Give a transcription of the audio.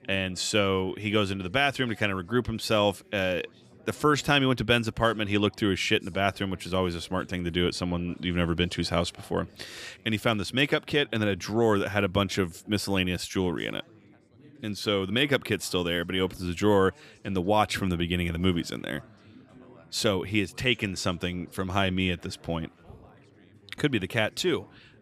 And so he goes into the bathroom to kind of regroup himself. Uh, the first time he went to Ben's apartment, he looked through his shit in the bathroom, which is always a smart thing to do at someone you've never been to his house before. And he found this makeup kit and then a drawer that had a bunch of miscellaneous jewelry in it. And so the makeup kit's still there, but he opens the drawer and the watch from the beginning of the movie's in there. So he has taken something from Me at this point. Could be the cat, too.